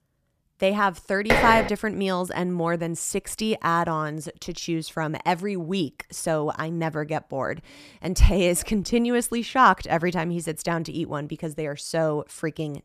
They have 35 different meals and more than 60 add ons to choose from every week, so I never get bored. And Tay is continuously shocked every time he sits down to eat one because they are so freaking